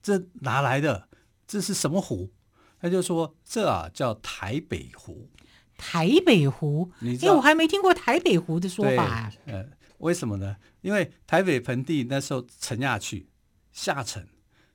这哪来的？这是什么湖？”他就说：“这啊，叫台北湖。”台北湖，因为、欸、我还没听过台北湖的说法、啊。嗯、呃，为什么呢？因为台北盆地那时候沉下去，下沉